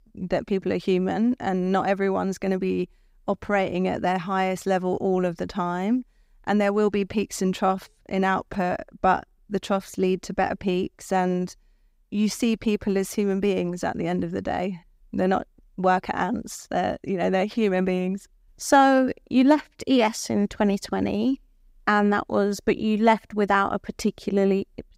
that people are human and not everyone's going to be operating at their highest level all of the time. And there will be peaks and troughs in output, but the troughs lead to better peaks. And you see people as human beings at the end of the day. They're not worker ants, they're, you know they're human beings. So you left ES in 2020. And that was, but you left without a particularly a